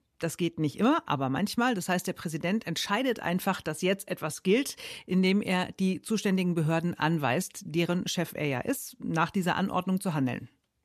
Das geht nicht immer, aber manchmal. Das heißt, der Präsident entscheidet einfach, dass jetzt etwas gilt, indem er die zuständigen Behörden anweist, deren Chef er ja ist, nach dieser Anordnung zu handeln.